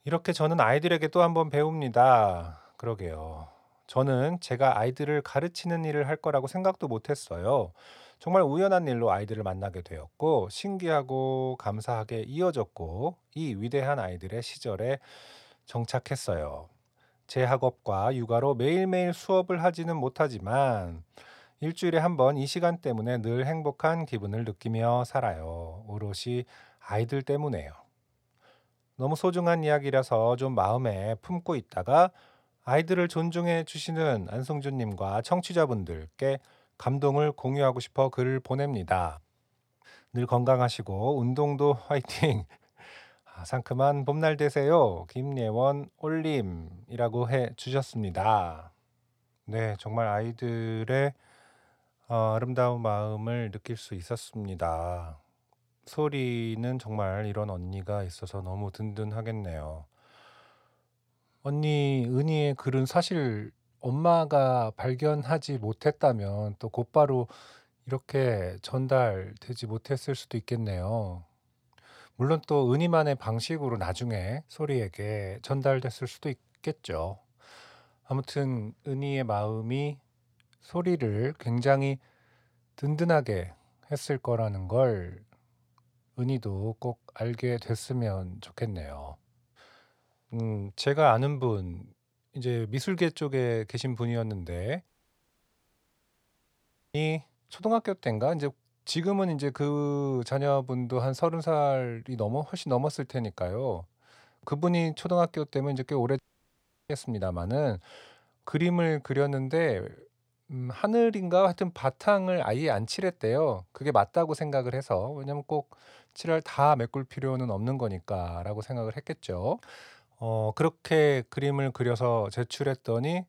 이렇게 저는 아이들에게 또한번 배웁니다. 그러게요. 저는 제가 아이들을 가르치는 일을 할 거라고 생각도 못했어요. 정말 우연한 일로 아이들을 만나게 되었고 신기하고 감사하게 이어졌고 이 위대한 아이들의 시절에 정착했어요. 재학업과 육아로 매일매일 수업을 하지는 못하지만 일주일에 한번 이 시간 때문에 늘 행복한 기분을 느끼며 살아요 오롯이 아이들 때문에요 너무 소중한 이야기라서 좀 마음에 품고 있다가 아이들을 존중해 주시는 안성준님과 청취자분들께 감동을 공유하고 싶어 글을 보냅니다 늘 건강하시고 운동도 화이팅! 아, 상큼한 봄날 되세요, 김예원 올림이라고 해 주셨습니다. 네, 정말 아이들의 어, 아름다운 마음을 느낄 수 있었습니다. 소리는 정말 이런 언니가 있어서 너무 든든하겠네요. 언니 은이의 글은 사실 엄마가 발견하지 못했다면 또 곧바로 이렇게 전달되지 못했을 수도 있겠네요. 물론, 또, 은희만의 방식으로 나중에 소리에게 전달됐을 수도 있겠죠. 아무튼, 은희의 마음이 소리를 굉장히 든든하게 했을 거라는 걸 은희도 꼭 알게 됐으면 좋겠네요. 음, 제가 아는 분, 이제 미술계 쪽에 계신 분이었는데, 자녀분이 초등학교 때인가? 이제 지금은 이제 그 자녀분도 한 서른 살이 넘어 훨씬 넘었을 테니까요. 그분이 초등학교 때면 이제 꽤 오래 하겠습니다만은 그림을 그렸는데 음, 하늘인가 하여튼 바탕을 아예 안 칠했대요. 그게 맞다고 생각을 해서 왜냐면 꼭 칠할 다 메꿀 필요는 없는 거니까라고 생각을 했겠죠. 어, 그렇게 그림을 그려서 제출했더니